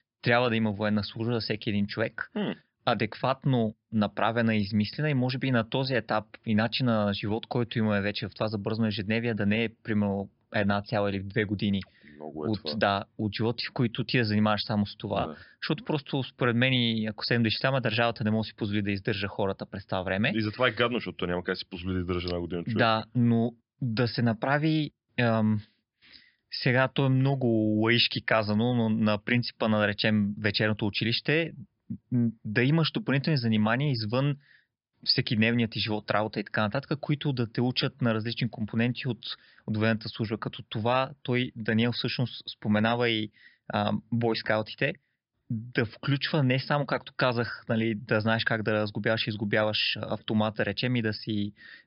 трябва да има военна служба за всеки един човек. М- адекватно направена и измислена и може би и на този етап и начин на живот, който имаме вече в това забързно ежедневие, да не е примерно една цяла или две години е от, това. да, от животи, в които ти да занимаваш само с това. Не. Защото просто според мен ако се да държавата не може да си позволи да издържа хората през това време. И затова е гадно, защото няма как да си позволи да издържа една година човек. Да, но да се направи... Ам, сега то е много лъишки казано, но на принципа на да речем, вечерното училище, да имаш допълнителни занимания извън всеки дневният ти живот, работа и така нататък, които да те учат на различни компоненти от, от военната служба. Като това, той, Даниел, всъщност споменава и а, бойскаутите, да включва не само, както казах, нали, да знаеш как да разгобяваш и изгубяваш автомата, речем и да си а,